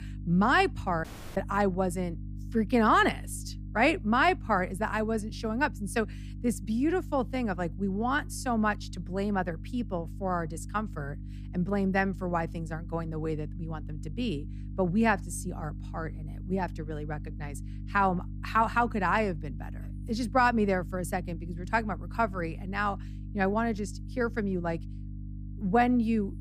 my part that i wasn't freaking honest right my part is that i wasn't showing up and so this beautiful thing of like we want so much to blame other people for our discomfort and blame them for why things aren't going the way that we want them to be but we have to see our part in it we have to really recognize how how how could i have been better it just brought me there for a second because we we're talking about recovery and now you know i want to just hear from you like when you